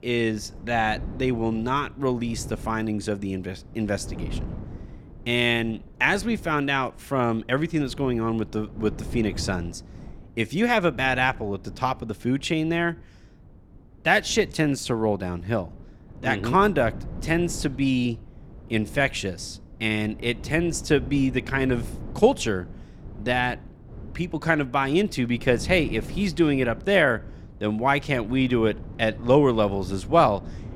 is that they will not release the findings of the inves- investigation. And as we found out from everything that's going on with the with the Phoenix Suns, if you have a bad apple at the top of the food chain there, that shit tends to roll downhill. That mm-hmm. conduct tends to be infectious and it tends to be the kind of culture that people kind of buy into because hey, if he's doing it up there, then why can't we do it at lower levels as well?